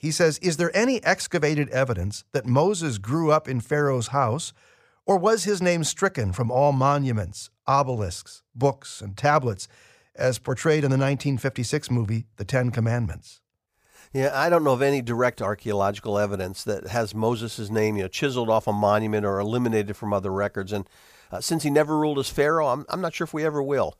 he says, Is there any excavated evidence that Moses grew up in Pharaoh's house, or was his name stricken from all monuments, obelisks, books, and tablets, as portrayed in the 1956 movie, The Ten Commandments? Yeah, I don't know of any direct archaeological evidence that has Moses' name you know, chiseled off a monument or eliminated from other records. And uh, since he never ruled as Pharaoh, I'm, I'm not sure if we ever will.